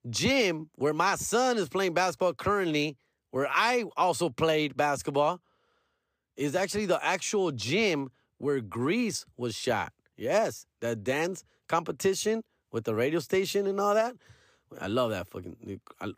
gym where my son is playing basketball currently, where I also played basketball, is actually the actual gym where Greece was shot. Yes, that dance competition with the radio station and all that. I love that fucking.